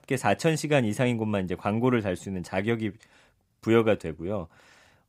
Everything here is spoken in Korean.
4000시간 이상인 곳만 이제 광고를 달수 있는 자격이 부여가 되고요.